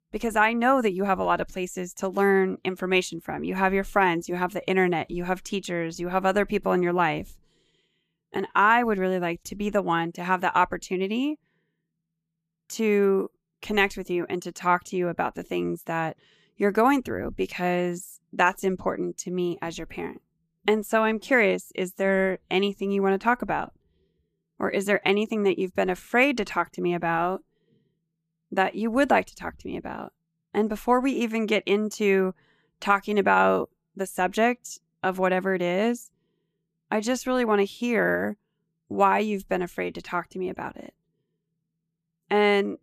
Because I know that you have a lot of places to learn information from. You have your friends, you have the internet, you have teachers, you have other people in your life. And I would really like to be the one to have the opportunity to connect with you and to talk to you about the things that you're going through because that's important to me as your parent. And so I'm curious is there anything you want to talk about? Or is there anything that you've been afraid to talk to me about that you would like to talk to me about? And before we even get into talking about the subject of whatever it is, I just really want to hear why you've been afraid to talk to me about it. And